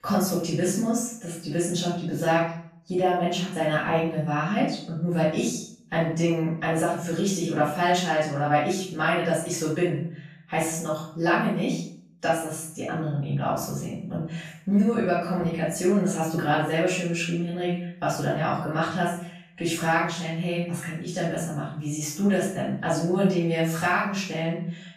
Konstruktivismus. Das ist die Wissenschaft, die besagt, jeder Mensch hat seine eigene Wahrheit. Und nur weil ich eine Ding, eine Sache für richtig oder falsch halte oder weil ich meine, dass ich so bin, heißt es noch lange nicht, dass das die anderen eben auch so sehen. Und nur über Kommunikation, das hast du gerade selber schön beschrieben, Henrik, was du dann ja auch gemacht hast, durch Fragen stellen, hey, was kann ich denn besser machen? Wie siehst du das denn? Also nur indem wir Fragen stellen,